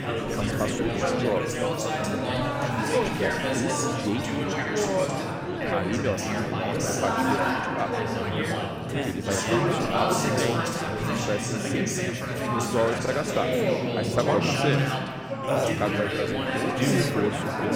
Mas passou 20 jogos e estiver desse jeito, aí, meu amigo, partir 2024, hein? Porque ele vai entrar pressionado ano que vem. Os Bears têm 100 milhões de, de, de dólares para gastar. Aí você sabe o que vai acontecer? Chicago vai trazer um monte de reforço